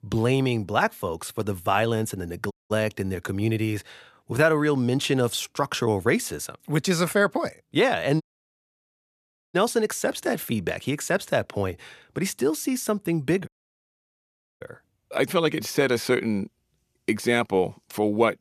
blaming black folks for the violence and the neglect in their communities without a real mention of structural racism. Which is a fair point. Yeah. And Nelson accepts that feedback. He accepts that point, but he still sees something bigger. I feel like it set a certain example for what